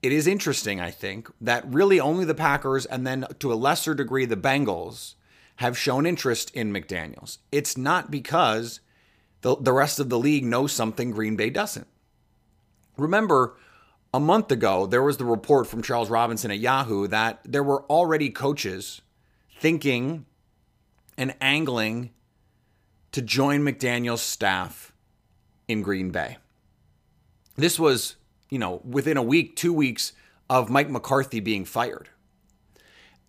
it is interesting, I think, that really only the Packers and then to a lesser degree the Bengals have shown interest in McDaniels. It's not because. The, the rest of the league knows something Green Bay doesn't. Remember, a month ago, there was the report from Charles Robinson at Yahoo that there were already coaches thinking and angling to join McDaniel's staff in Green Bay. This was, you know, within a week, two weeks of Mike McCarthy being fired.